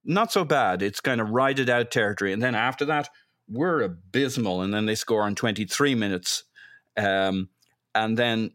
not so bad it's kind of ride it out territory and then after that we're abysmal and then they score on 23 minutes um, and then